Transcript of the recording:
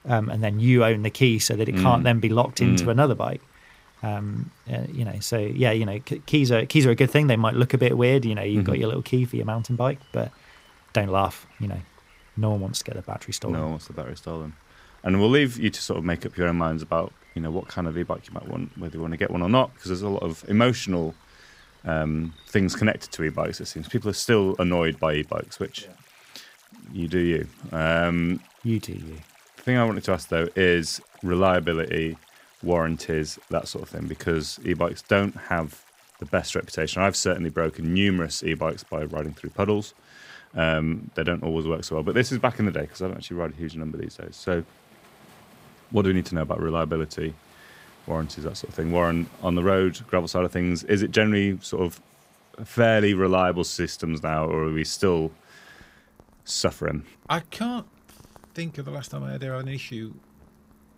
Um, and then you own the key, so that it can't mm. then be locked into mm. another bike. Um, uh, you know, so yeah, you know, c- keys are keys are a good thing. They might look a bit weird. You know, you've mm-hmm. got your little key for your mountain bike, but don't laugh. You know, no one wants to get their battery stolen. No one wants the battery stolen. And we'll leave you to sort of make up your own minds about you know what kind of e bike you might want, whether you want to get one or not. Because there's a lot of emotional um, things connected to e bikes. It seems people are still annoyed by e bikes, which yeah. you do, you. Um, you do you. The thing I wanted to ask though is reliability, warranties, that sort of thing, because e bikes don't have the best reputation. I've certainly broken numerous e bikes by riding through puddles. Um, they don't always work so well, but this is back in the day because I don't actually ride a huge number these days. So, what do we need to know about reliability, warranties, that sort of thing? Warren, on the road, gravel side of things, is it generally sort of fairly reliable systems now, or are we still suffering? I can't think of the last time i had there an issue